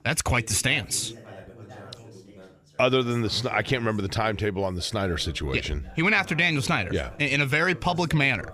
that's quite the stance. Other than the, I can't remember the timetable on the Snyder situation. Yeah. He went after Daniel Snyder, yeah. in a very public manner.